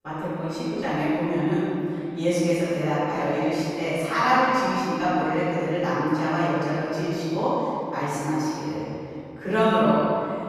마태복음 19장에 보면은 예수께서 대답하여 이르시되 사람을 지으시니가 본래 그들을 남자와 여자로 지으시고 말씀하시기를 그러므로